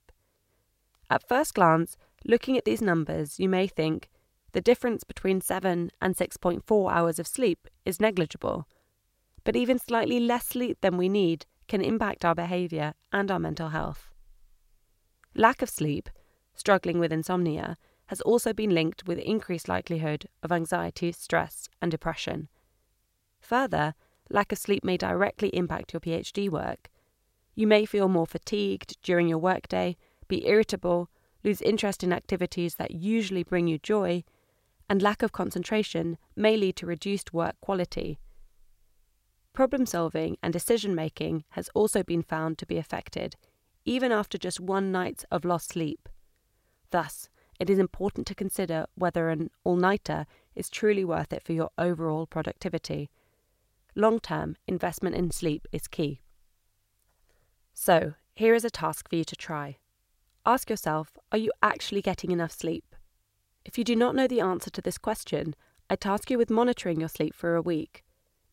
At first glance, looking at these numbers, you may think the difference between 7 and 6.4 hours of sleep is negligible. But even slightly less sleep than we need can impact our behaviour and our mental health. Lack of sleep, struggling with insomnia, has also been linked with increased likelihood of anxiety, stress, and depression. Further, lack of sleep may directly impact your PhD work. You may feel more fatigued during your workday, be irritable, lose interest in activities that usually bring you joy, and lack of concentration may lead to reduced work quality. Problem solving and decision making has also been found to be affected. Even after just one night of lost sleep. Thus, it is important to consider whether an all nighter is truly worth it for your overall productivity. Long term investment in sleep is key. So, here is a task for you to try ask yourself are you actually getting enough sleep? If you do not know the answer to this question, I task you with monitoring your sleep for a week.